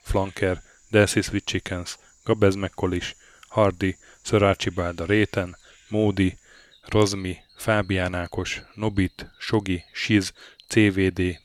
Flanker, Delsis Vichikens, Gabez is, Hardi, Szörácsi Bálda, Réten, Módi, Rozmi, Fábián Nobit, Sogi, Siz, CVD,